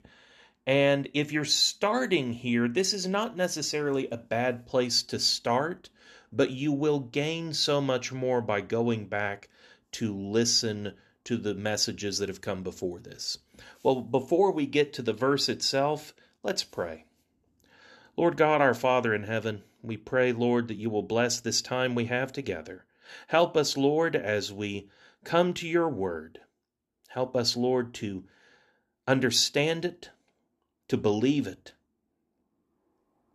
And if you're starting here, this is not necessarily a bad place to start, but you will gain so much more by going back. To listen to the messages that have come before this. Well, before we get to the verse itself, let's pray. Lord God, our Father in heaven, we pray, Lord, that you will bless this time we have together. Help us, Lord, as we come to your word, help us, Lord, to understand it, to believe it,